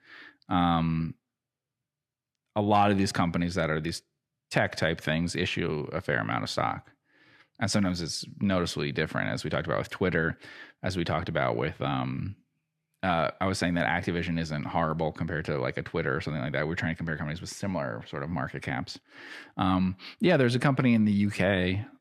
Um, a lot of these companies that are these, Tech type things issue a fair amount of stock, and sometimes it's noticeably different. As we talked about with Twitter, as we talked about with, um, uh, I was saying that Activision isn't horrible compared to like a Twitter or something like that. We're trying to compare companies with similar sort of market caps. Um, yeah, there's a company in the UK